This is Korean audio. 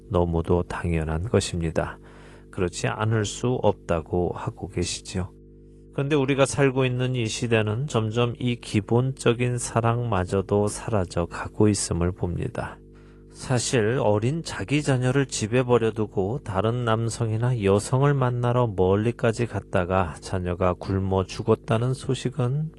너무도 당연한 것입니다. 그렇지 않을 수 없다고 하고 계시죠요 그런데 우리가 살고 있는 이 시대는 점점 이 기본적인 사랑마저도 사라져 가고 있음을 봅니다. 사실, 어린 자기 자녀를 집에 버려두고 다른 남성이나 여성을 만나러 멀리까지 갔다가 자녀가 굶어 죽었다는 소식은